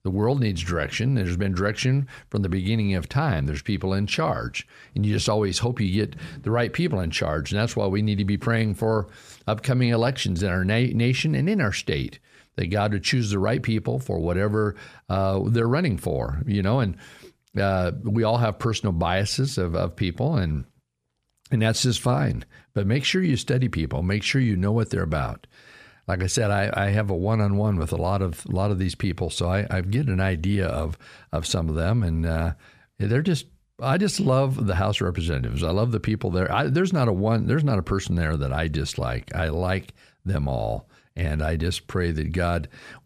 The world needs direction. There's been direction from the beginning of time. There's people in charge, and you just always hope you get the right people in charge. And that's why we need to be praying for upcoming elections in our na- nation and in our state that got to choose the right people for whatever uh, they're running for. You know, and uh, we all have personal biases of, of people, and and that's just fine. But make sure you study people. Make sure you know what they're about. Like I said, I, I have a one on one with a lot of a lot of these people, so I, I get an idea of of some of them, and uh, they're just I just love the House of Representatives. I love the people there. I, there's not a one. There's not a person there that I dislike. I like them all, and I just pray that God